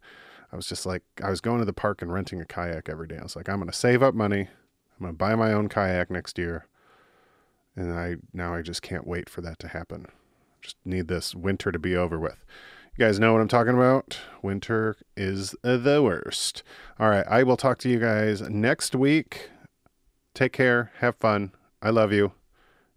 I was just like I was going to the park and renting a kayak every day. I was like, I'm gonna save up money. I'm gonna buy my own kayak next year. And I now I just can't wait for that to happen. I Just need this winter to be over with. You guys know what I'm talking about. Winter is the worst. All right, I will talk to you guys next week. Take care. Have fun. I love you.